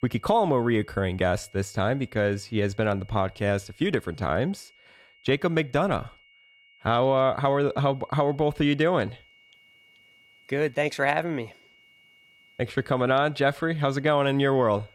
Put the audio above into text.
we could call him a reoccurring guest this time because he has been on the podcast a few different times, Jacob McDonough. How, uh, how, are, how, how are both of you doing? Good. Thanks for having me. Thanks for coming on, Jeffrey. How's it going in your world?